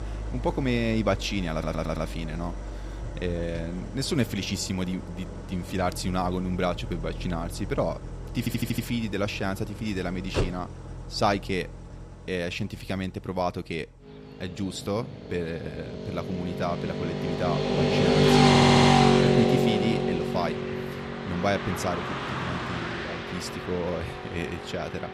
un po' come i vaccini, alla fine. No? Eh, nessuno è felicissimo di, di, di infilarsi un ago in un braccio per vaccinarsi. Però, ti fidi della scienza, ti fidi della medicina, sai che è scientificamente provato che è giusto per, per la comunità, per la collettività, vaccinarsi, per cui ti fidi e lo fai. Non vai a pensare che, che diventi autistico, eccetera,